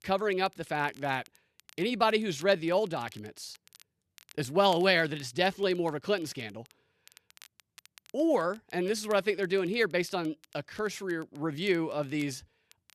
covering up the fact that anybody who's read the old documents is well aware that it's definitely more of a Clinton scandal. Or, and this is what I think they're doing here based on a cursory review of these